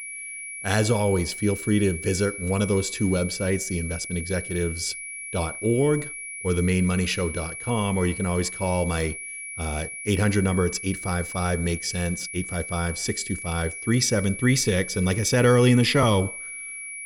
As always, feel free to visit one of those two websites, the investmentexecutives.org or themainmoneyshow.com. Or you can always call my uh, 800 number. It's 855 makes sense. 855-625-3736. And like I said, early in the show,